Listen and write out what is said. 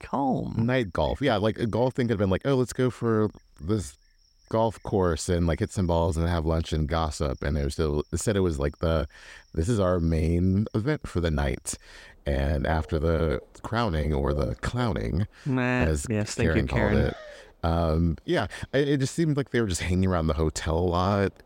home. Night golf, yeah. Like a golf thing could have been like, "Oh, let's go for this golf course and like hit some balls and have lunch and gossip." And they was so it said it was like the this is our main event for the night. And after the crowning or the clowning, nah, as yes, Karen, you, Karen called it. Um, yeah, it just seemed like they were just hanging around the hotel a lot